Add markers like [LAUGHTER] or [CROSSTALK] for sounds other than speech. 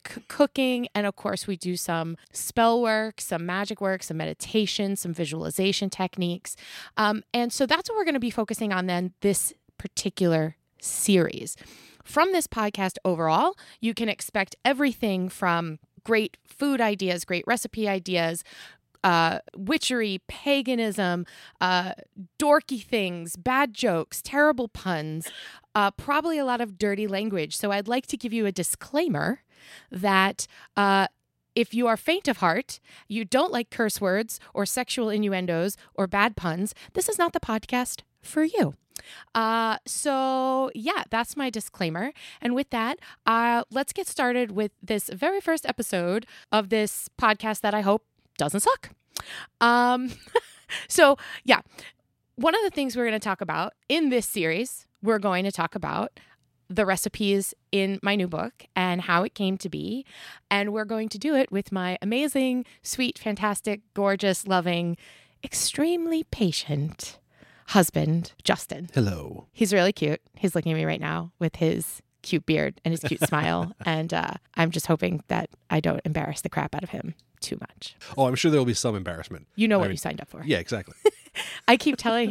c- cooking and of course we do some spell work some magic work some meditation some visualization techniques um, and so that's what we're going to be focusing on then this particular series from this podcast overall you can expect everything from Great food ideas, great recipe ideas, uh, witchery, paganism, uh, dorky things, bad jokes, terrible puns, uh, probably a lot of dirty language. So, I'd like to give you a disclaimer that uh, if you are faint of heart, you don't like curse words or sexual innuendos or bad puns, this is not the podcast for you. Uh so yeah that's my disclaimer and with that uh let's get started with this very first episode of this podcast that I hope doesn't suck um [LAUGHS] so yeah one of the things we're going to talk about in this series we're going to talk about the recipes in my new book and how it came to be and we're going to do it with my amazing sweet fantastic gorgeous loving extremely patient husband justin hello he's really cute he's looking at me right now with his cute beard and his cute [LAUGHS] smile and uh, i'm just hoping that i don't embarrass the crap out of him too much oh i'm sure there will be some embarrassment you know I what mean, you signed up for yeah exactly [LAUGHS] i keep telling